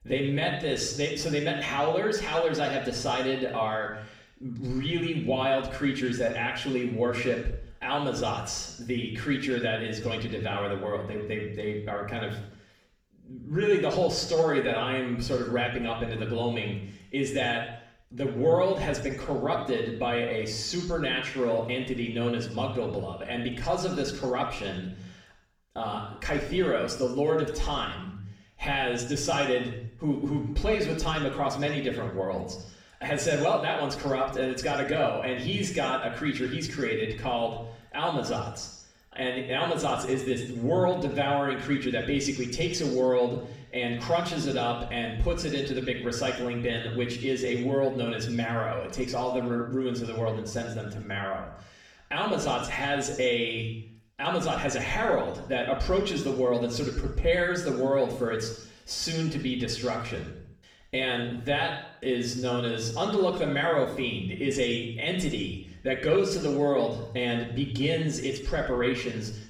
They met this they so they met howlers. Howlers I have decided are really wild creatures that actually worship Almazots, the creature that is going to devour the world. they they, they are kind of really the whole story that i'm sort of wrapping up into the gloaming is that the world has been corrupted by a supernatural entity known as Blob, and because of this corruption uh, kytheros the lord of time has decided who, who plays with time across many different worlds has said well that one's corrupt and it's got to go and he's got a creature he's created called almazots and Almazotz is this world devouring creature that basically takes a world and crunches it up and puts it into the big recycling bin which is a world known as Marrow. It takes all the r- ruins of the world and sends them to Marrow. Almazoth has a Almazot has a herald that approaches the world and sort of prepares the world for its soon to be destruction. And that is known as Underlook the Marrow Fiend, is a entity that goes to the world and begins its preparations